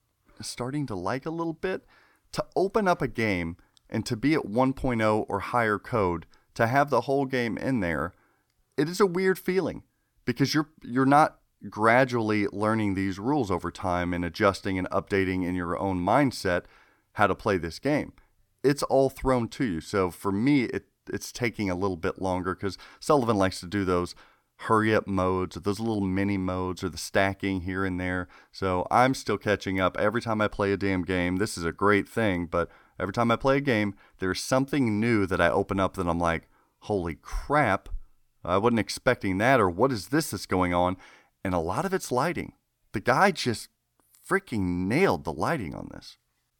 starting to like a little bit. To open up a game and to be at 1.0 or higher code to have the whole game in there, it is a weird feeling because you're you're not gradually learning these rules over time and adjusting and updating in your own mindset how to play this game. It's all thrown to you. So for me, it, it's taking a little bit longer because Sullivan likes to do those hurry up modes, or those little mini modes or the stacking here and there. So I'm still catching up every time I play a damn game. This is a great thing, but every time I play a game, there's something new that I open up that I'm like, holy crap, I wasn't expecting that or what is this that's going on? And a lot of it's lighting. The guy just freaking nailed the lighting on this